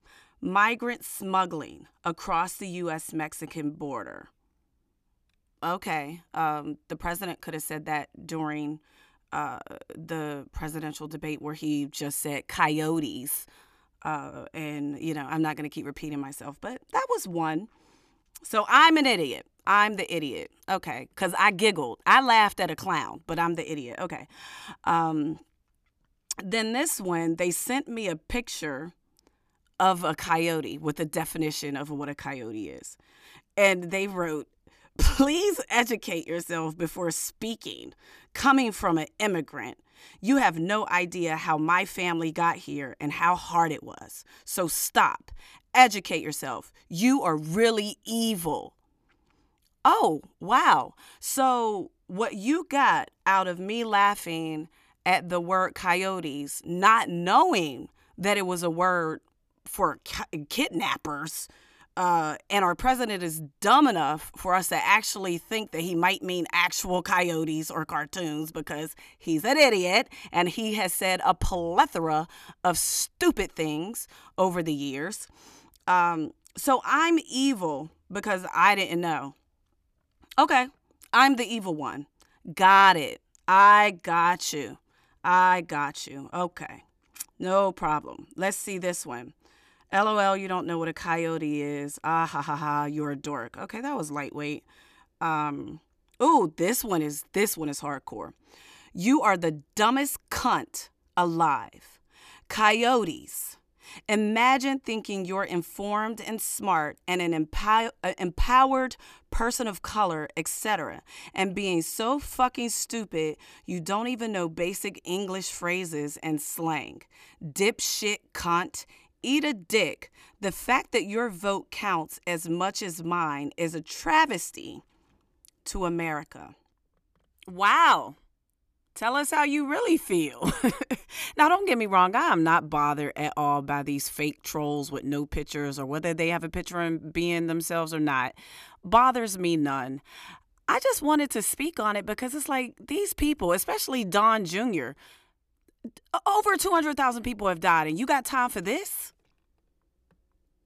Migrant smuggling across the U.S. Mexican border. Okay. Um, the president could have said that during uh, the presidential debate where he just said coyotes. Uh, and, you know, I'm not going to keep repeating myself, but that was one. So I'm an idiot. I'm the idiot, OK, because I giggled. I laughed at a clown, but I'm the idiot. OK. Um, then this one, they sent me a picture of a coyote with a definition of what a coyote is. And they wrote, "Please educate yourself before speaking. Coming from an immigrant. you have no idea how my family got here and how hard it was. So stop. Educate yourself. You are really evil. Oh, wow. So, what you got out of me laughing at the word coyotes, not knowing that it was a word for kidnappers, uh, and our president is dumb enough for us to actually think that he might mean actual coyotes or cartoons because he's an idiot and he has said a plethora of stupid things over the years. Um, so, I'm evil because I didn't know. Okay, I'm the evil one. Got it. I got you. I got you. Okay, no problem. Let's see this one. Lol, you don't know what a coyote is. Ah ha ha, ha You're a dork. Okay, that was lightweight. Um, ooh, this one is this one is hardcore. You are the dumbest cunt alive. Coyotes. Imagine thinking you're informed and smart and an empi- uh, empowered person of color, etc., and being so fucking stupid you don't even know basic English phrases and slang. Dip shit, cunt, eat a dick. The fact that your vote counts as much as mine is a travesty to America. Wow. Tell us how you really feel. now don't get me wrong, I'm not bothered at all by these fake trolls with no pictures or whether they have a picture and being themselves or not. Bothers me none. I just wanted to speak on it because it's like these people, especially Don Jr., over 200,000 people have died and you got time for this?